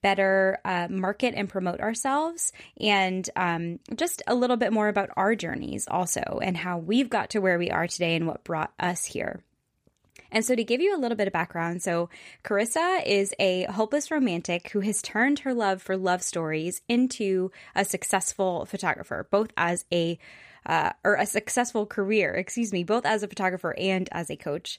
better uh, market and promote ourselves and um, just a little bit more about our journeys also and how we've got to where we are today and what brought us here and so to give you a little bit of background so carissa is a hopeless romantic who has turned her love for love stories into a successful photographer both as a uh, or a successful career excuse me both as a photographer and as a coach